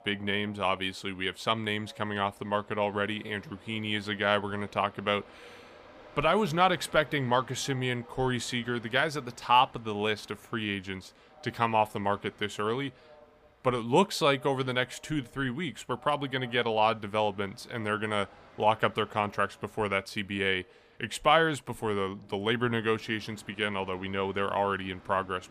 big names. Obviously, we have some names coming off the market already. Andrew Heaney is a guy we're going to talk about. But I was not expecting Marcus Simeon, Corey Seeger, the guys at the top of the list of free agents to come off the market this early. But it looks like over the next two to three weeks, we're probably going to get a lot of developments and they're going to lock up their contracts before that CBA. Expires before the the labor negotiations begin, although we know they're already in progress.